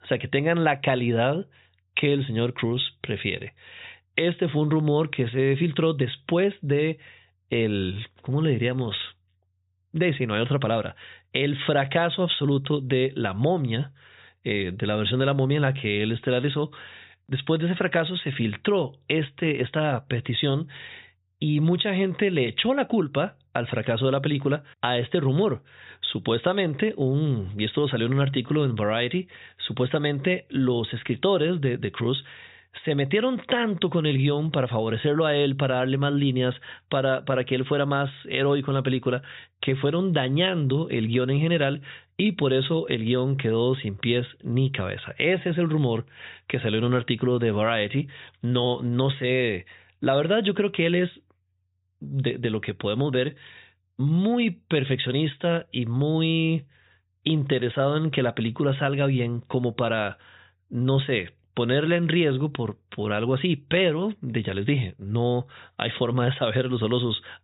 O sea que tengan la calidad que el señor Cruz prefiere. Este fue un rumor que se filtró después de el. ¿Cómo le diríamos? de si no hay otra palabra. el fracaso absoluto de la momia, eh, de la versión de la momia en la que él esterilizó. Después de ese fracaso se filtró este esta petición y mucha gente le echó la culpa al fracaso de la película a este rumor, supuestamente un y esto salió en un artículo en Variety, supuestamente los escritores de de Cruz se metieron tanto con el guión para favorecerlo a él, para darle más líneas, para, para que él fuera más heroico en la película, que fueron dañando el guión en general y por eso el guión quedó sin pies ni cabeza. Ese es el rumor que salió en un artículo de Variety. No, no sé, la verdad yo creo que él es, de, de lo que podemos ver, muy perfeccionista y muy interesado en que la película salga bien como para, no sé ponerle en riesgo por, por algo así, pero de, ya les dije, no hay forma de saberlo, solo sus